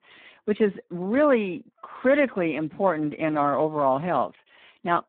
which is really critically important in our overall health. Now,